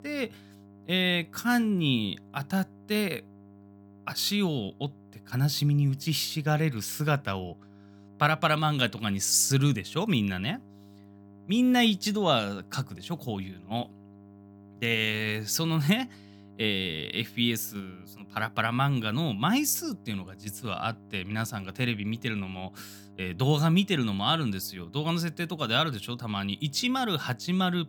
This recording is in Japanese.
て缶に当たって足を折って悲しみに打ちひしがれる姿をパラパラ漫画とかにするでしょみんなね。みんな一度は書くでしょこういうの。でそのねえー、FPS そのパラパラ漫画の枚数っていうのが実はあって皆さんがテレビ見てるのも、えー、動画見てるのもあるんですよ動画の設定とかであるでしょたまに